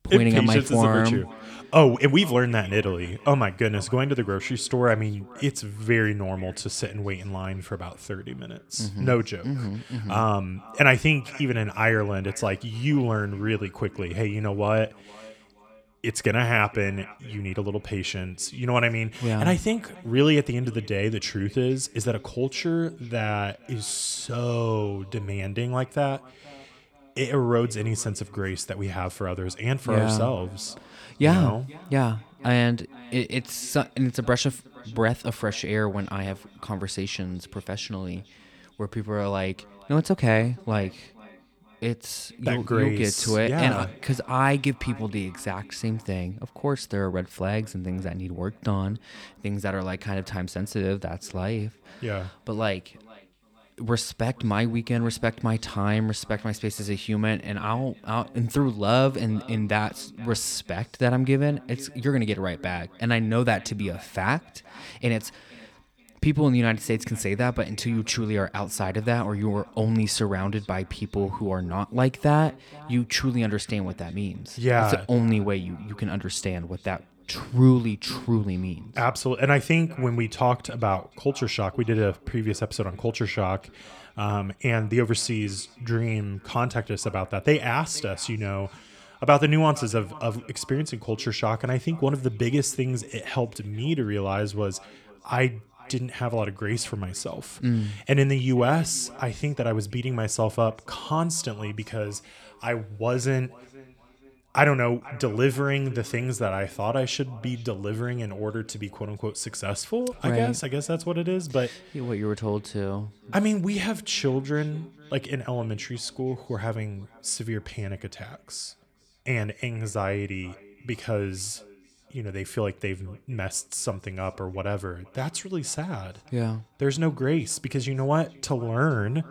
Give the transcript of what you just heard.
pointing at my form. Oh, and we've learned that in Italy. Oh, my goodness. Going to the grocery store, I mean, it's very normal to sit and wait in line for about 30 minutes. Mm-hmm. No joke. Mm-hmm, mm-hmm. Um, and I think even in Ireland, it's like you learn really quickly hey, you know what? it's gonna happen you need a little patience you know what i mean yeah and i think really at the end of the day the truth is is that a culture that is so demanding like that it erodes any sense of grace that we have for others and for yeah. ourselves yeah you know? yeah and it, it's uh, and it's a brush of breath of fresh air when i have conversations professionally where people are like no it's okay like it's that you'll, grace. you'll get to it, yeah. and because uh, I give people the exact same thing. Of course, there are red flags and things that need worked on, things that are like kind of time sensitive. That's life. Yeah, but like respect my weekend, respect my time, respect my space as a human, and I'll, I'll and through love and in that respect that I'm given, it's you're going to get it right back, and I know that to be a fact, and it's. People in the United States can say that, but until you truly are outside of that, or you are only surrounded by people who are not like that, you truly understand what that means. Yeah, it's the only way you you can understand what that truly, truly means. Absolutely. And I think when we talked about culture shock, we did a previous episode on culture shock, um, and the overseas dream contacted us about that. They asked us, you know, about the nuances of of experiencing culture shock. And I think one of the biggest things it helped me to realize was I didn't have a lot of grace for myself. Mm. And in the US, I think that I was beating myself up constantly because I wasn't, I don't know, delivering the things that I thought I should be delivering in order to be quote unquote successful. Right. I guess, I guess that's what it is. But what you were told to, I mean, we have children like in elementary school who are having severe panic attacks and anxiety because you know they feel like they've messed something up or whatever that's really sad yeah there's no grace because you know what to learn